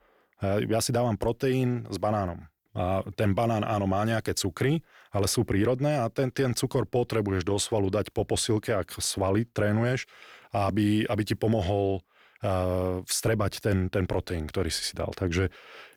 Ja si dávam proteín s banánom. A ten banán áno, má nejaké cukry, ale sú prírodné a ten, ten cukor potrebuješ do svalu dať po posilke, ak svaly trénuješ, aby, aby ti pomohol vstrebať ten, ten proteín, ktorý si si dal. Takže,